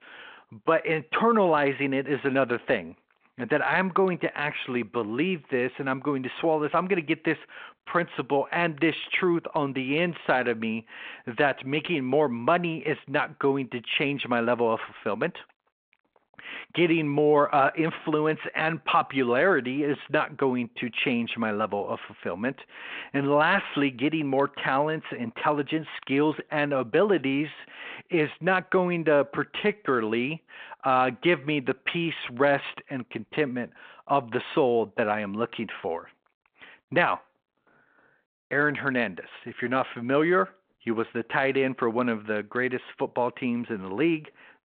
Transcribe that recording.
But internalizing it is another thing. That I'm going to actually believe this and I'm going to swallow this. I'm going to get this principle and this truth on the inside of me that making more money is not going to change my level of fulfillment. Getting more uh, influence and popularity is not going to change my level of fulfillment. And lastly, getting more talents, intelligence, skills, and abilities is not going to particularly uh, give me the peace, rest, and contentment of the soul that I am looking for. Now, Aaron Hernandez, if you're not familiar, he was the tight end for one of the greatest football teams in the league,